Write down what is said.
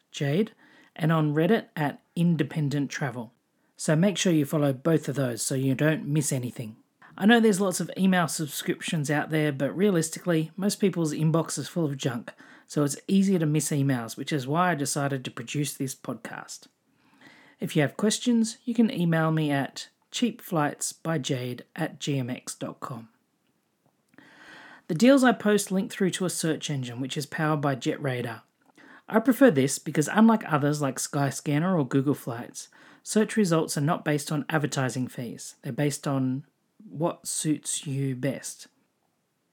jade, and on reddit at independent travel. so make sure you follow both of those so you don't miss anything. i know there's lots of email subscriptions out there, but realistically, most people's inbox is full of junk. so it's easier to miss emails, which is why i decided to produce this podcast. If you have questions, you can email me at cheapflightsbyjade at gmx.com. The deals I post link through to a search engine, which is powered by JetRadar. I prefer this because, unlike others like Skyscanner or Google Flights, search results are not based on advertising fees. They're based on what suits you best.